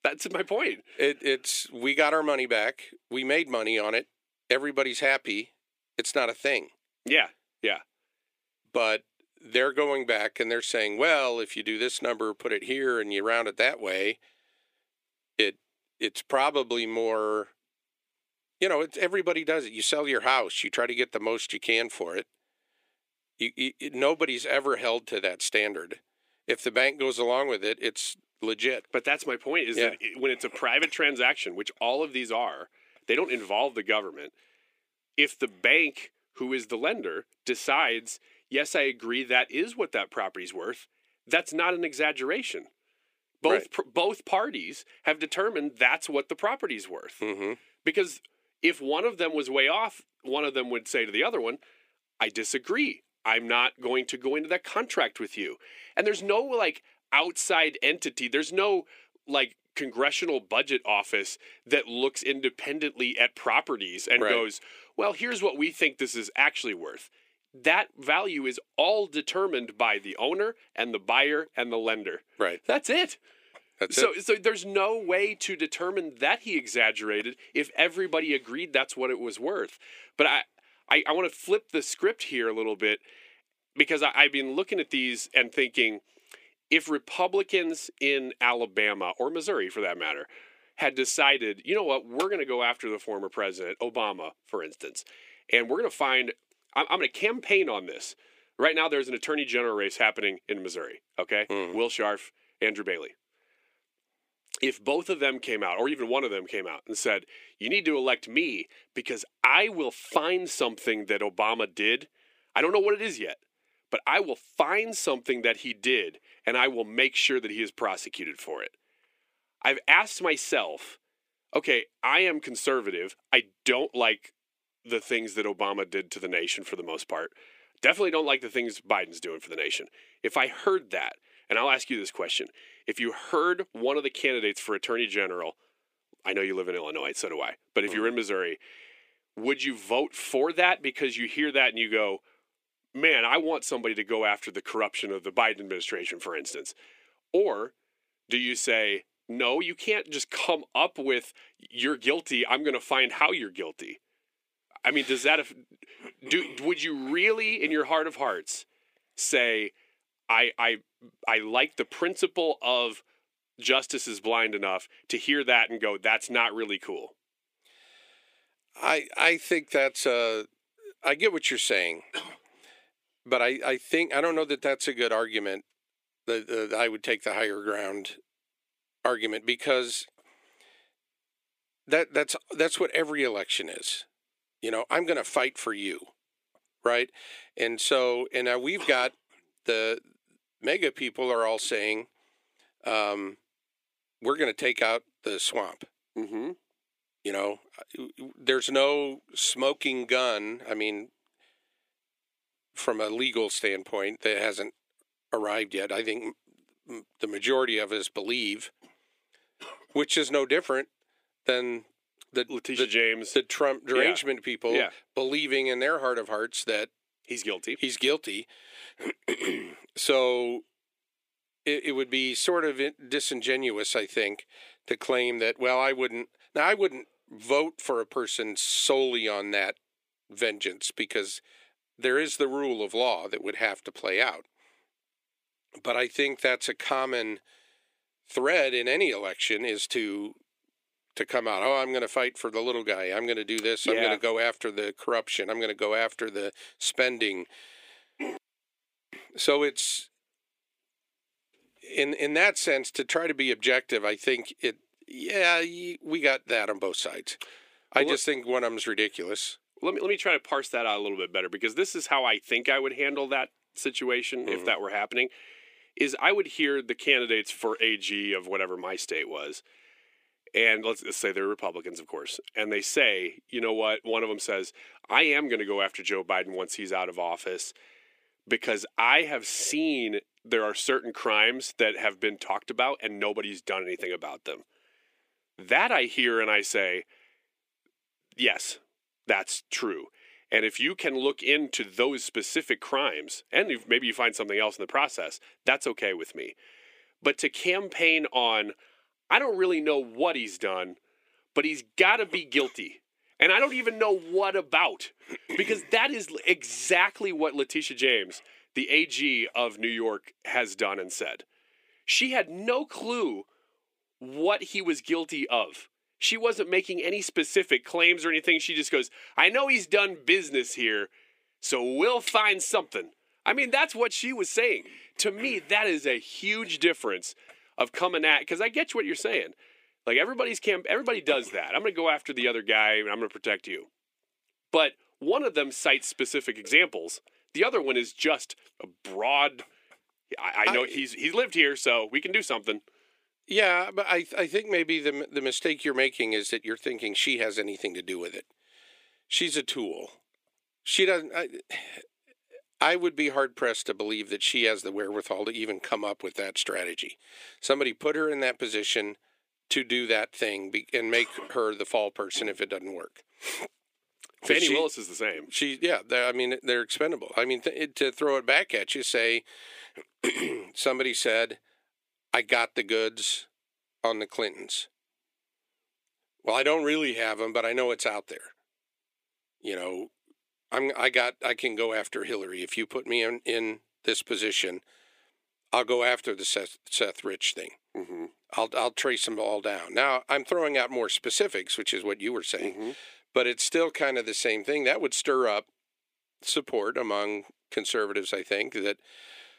That's my point. It, it's we got our money back. We made money on it. Everybody's happy. It's not a thing. Yeah. Yeah. But they're going back and they're saying, well, if you do this number, put it here and you round it that way, it it's probably more you know, it's everybody does it. You sell your house, you try to get the most you can for it. You, you, nobody's ever held to that standard. If the bank goes along with it, it's legit. But that's my point: is yeah. that it, when it's a private transaction, which all of these are, they don't involve the government. If the bank, who is the lender, decides, "Yes, I agree that is what that property's worth," that's not an exaggeration. Both right. pr- both parties have determined that's what the property's worth. Mm-hmm. Because if one of them was way off, one of them would say to the other one, "I disagree." I'm not going to go into that contract with you. And there's no like outside entity. There's no like congressional budget office that looks independently at properties and right. goes, well, here's what we think this is actually worth. That value is all determined by the owner and the buyer and the lender. Right. That's it. That's so, it. so there's no way to determine that he exaggerated if everybody agreed that's what it was worth. But I, I, I want to flip the script here a little bit because I, I've been looking at these and thinking if Republicans in Alabama or Missouri, for that matter, had decided, you know what, we're going to go after the former president, Obama, for instance, and we're going to find, I'm, I'm going to campaign on this. Right now, there's an attorney general race happening in Missouri, okay? Mm. Will Sharf, Andrew Bailey. If both of them came out, or even one of them came out and said, you need to elect me because I will find something that Obama did. I don't know what it is yet, but I will find something that he did and I will make sure that he is prosecuted for it. I've asked myself okay, I am conservative. I don't like the things that Obama did to the nation for the most part. Definitely don't like the things Biden's doing for the nation. If I heard that, and I'll ask you this question if you heard one of the candidates for attorney general, I know you live in Illinois, so do I. But if you're in Missouri, would you vote for that because you hear that and you go, man, I want somebody to go after the corruption of the Biden administration, for instance? Or do you say, no, you can't just come up with, you're guilty. I'm going to find how you're guilty. I mean, does that, if, do, would you really, in your heart of hearts, say, I, I, I like the principle of, Justice is blind enough to hear that and go, that's not really cool. I, I think that's a, I get what you're saying. but I, I think I don't know that that's a good argument that I would take the higher ground argument because that that's that's what every election is. You know, I'm gonna fight for you, right? And so and now we've got the mega people are all saying, um, we're gonna take out the swamp. Mm-hmm. You know, there's no smoking gun. I mean, from a legal standpoint, that hasn't arrived yet. I think the majority of us believe, which is no different than the Leticia James, the Trump derangement yeah. people, yeah. believing in their heart of hearts that he's guilty. He's guilty. so. It would be sort of disingenuous, I think, to claim that. Well, I wouldn't. Now, I wouldn't vote for a person solely on that vengeance because there is the rule of law that would have to play out. But I think that's a common thread in any election is to to come out. Oh, I'm going to fight for the little guy. I'm going to do this. I'm going to go after the corruption. I'm going to go after the spending. So it's. In in that sense, to try to be objective, I think it. Yeah, we got that on both sides. I well, just think one of them is ridiculous. Let me let me try to parse that out a little bit better because this is how I think I would handle that situation mm-hmm. if that were happening. Is I would hear the candidates for AG of whatever my state was, and let's, let's say they're Republicans, of course, and they say, you know what? One of them says, "I am going to go after Joe Biden once he's out of office." Because I have seen there are certain crimes that have been talked about and nobody's done anything about them. That I hear and I say, yes, that's true. And if you can look into those specific crimes and maybe you find something else in the process, that's okay with me. But to campaign on, I don't really know what he's done, but he's got to be guilty and i don't even know what about because that is exactly what letitia james the ag of new york has done and said she had no clue what he was guilty of she wasn't making any specific claims or anything she just goes i know he's done business here so we'll find something i mean that's what she was saying to me that is a huge difference of coming at because i get what you're saying like everybody's camp, everybody does that. I'm going to go after the other guy and I'm going to protect you. But one of them cites specific examples. The other one is just a broad. I, I know I, he's he's lived here, so we can do something. Yeah, but I, I think maybe the, the mistake you're making is that you're thinking she has anything to do with it. She's a tool. She doesn't. I, I would be hard pressed to believe that she has the wherewithal to even come up with that strategy. Somebody put her in that position. To do that thing and make her the fall person if it doesn't work. Fannie Willis is the same. She, yeah. I mean, they're expendable. I mean, th- it, to throw it back at you, say somebody said, "I got the goods on the Clintons." Well, I don't really have them, but I know it's out there. You know, I'm. I got. I can go after Hillary if you put me in in this position. I'll go after the Seth, Seth Rich thing. Mm-hmm. I'll I'll trace them all down. Now, I'm throwing out more specifics, which is what you were saying. Mm-hmm. But it's still kind of the same thing that would stir up support among conservatives, I think, that